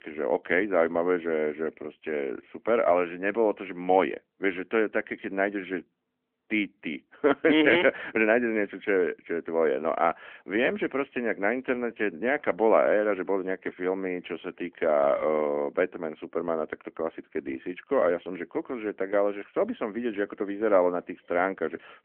že OK, zaujímavé, že, že proste super, ale že nebolo to, že moje. Vieš, že to je také, keď nájdeš, že Ty, ty. Mm-hmm. že Nájdeš niečo čo je, čo je tvoje. No a viem, že proste nejak na internete nejaká bola éra, že boli nejaké filmy, čo sa týka uh, Batman Superman a takto klasické DC. a ja som, že kokos, že tak, ale že chcel by som vidieť, že ako to vyzeralo na tých stránkach, že